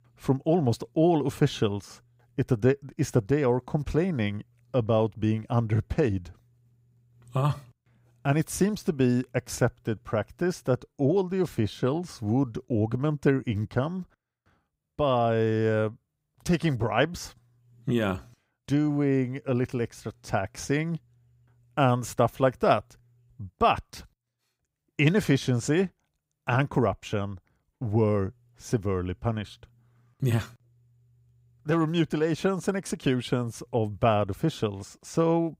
from almost all officials is that they are complaining about being underpaid. Uh. And it seems to be accepted practice that all the officials would augment their income by uh, taking bribes. Yeah. Doing a little extra taxing and stuff like that. But inefficiency and corruption were severely punished. yeah there were mutilations and executions of bad officials so